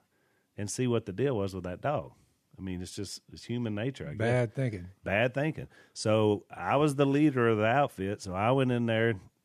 and see what the deal was with that dog. I mean, it's just it's human nature, I guess. Bad thinking. Bad thinking. So I was the leader of the outfit, so I went in there,